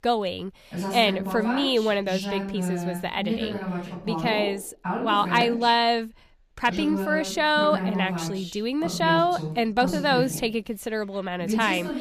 going. And for me, one of those big pieces was the editing, because while I love prepping for a show and actually doing the show. And both of those take a considerable amount of time.